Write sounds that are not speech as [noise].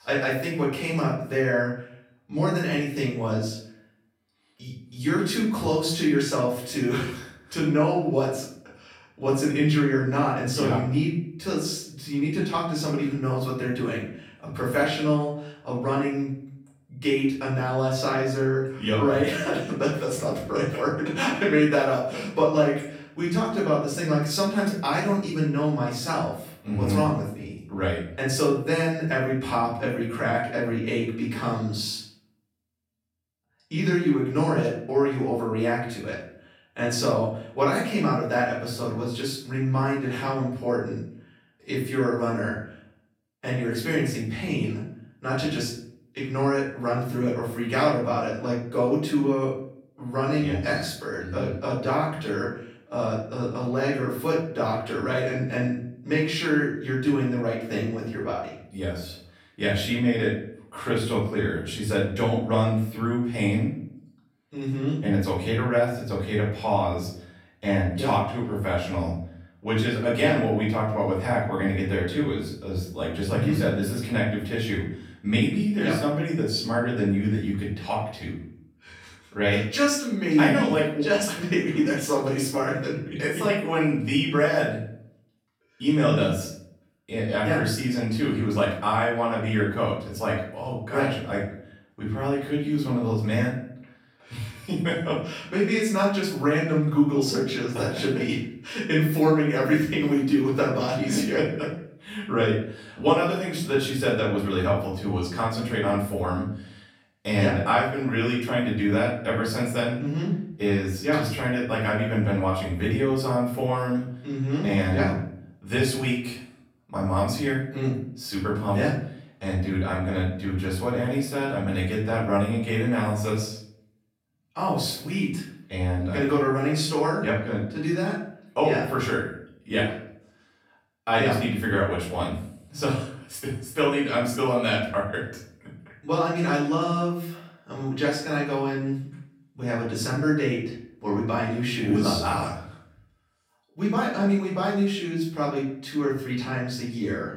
i, I think what came up there more than anything was y- you're too close to yourself to [laughs] to know what's what's an injury or not and so yeah. you need to you need to talk to somebody who knows what they're doing a professional a running gate analyzer yep. right [laughs] that's not the right [laughs] word i made that up but like we talked about this thing like sometimes i don't even know myself what's mm-hmm. wrong with me right and so then every pop every crack every ache becomes either you ignore it or you overreact to it and so what i came out of that episode was just reminded how important if you're a runner and you're experiencing pain not to just ignore it run through it or freak out about it like go to a running yes. expert mm-hmm. a, a doctor uh, a, a leg or foot doctor right and and make sure you're doing the right thing with your body yes yeah she made it crystal clear she said don't run through pain- mm-hmm. and it's okay to rest it's okay to pause and yep. talk to a professional. Which is again yeah. what we talked about with hack. We're gonna get there too. Is is like just like mm-hmm. you said, this is connective tissue. Maybe there's yep. somebody that's smarter than you that you could talk to. Right? [laughs] just maybe. I know, like w- just maybe there's somebody smarter than me. It's like when the Brad emailed mm-hmm. us after yeah. season two, he was like, I wanna be your coach. It's like, oh gosh, right. I we probably could use one of those man. Maybe it's not just random Google searches that should be [laughs] informing everything we do with our bodies here. [laughs] Right. One other thing that she said that was really helpful too was concentrate on form. And I've been really trying to do that ever since then. Mm -hmm. Is just trying to, like, I've even been watching videos on form. Mm -hmm. And this week, my mom's here, Mm. super pumped. And dude, I'm going to do just what Annie said I'm going to get that running and gait analysis. Oh, sweet. And I'm uh, going to go to a running store Yep, gonna, to do that. Oh, yeah. for sure. Yeah. I yeah. just need to figure out which one. So, [laughs] still need, I'm still on that part. [laughs] well, I mean, I love, I mean, Jessica and I go in. We have a December date where we buy new shoes. Ooh, la, la. We buy, I mean, we buy new shoes probably two or three times a year,